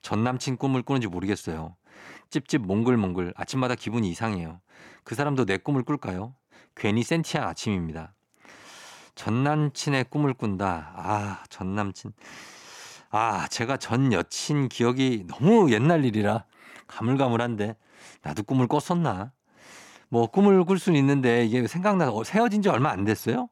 전 남친 꿈을 꾸는지 모르겠어요. 찝찝 몽글몽글. 아침마다 기분이 이상해요. 그 사람도 내 꿈을 꿀까요? 괜히 센티한 아침입니다. 전 남친의 꿈을 꾼다. 아, 전 남친. 아, 제가 전 여친 기억이 너무 옛날 일이라 가물가물한데. 나도 꿈을 꿨었나? 뭐, 꿈을 꿀 수는 있는데, 이게 생각나서, 세워진 지 얼마 안 됐어요?